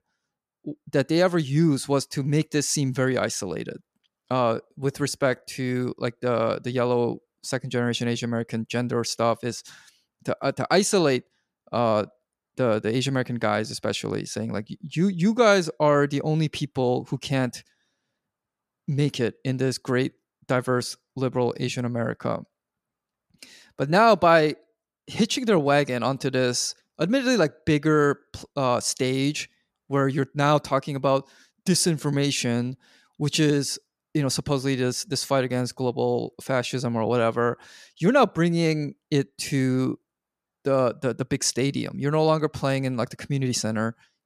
That they ever use was to make this seem very isolated, uh, with respect to like the the yellow second generation Asian American gender stuff is to, uh, to isolate uh, the the Asian American guys especially saying like you you guys are the only people who can't make it in this great diverse liberal Asian America. But now by hitching their wagon onto this admittedly like bigger uh, stage where you're now talking about disinformation which is you know supposedly this this fight against global fascism or whatever you're not bringing it to the the the big stadium you're no longer playing in like the community center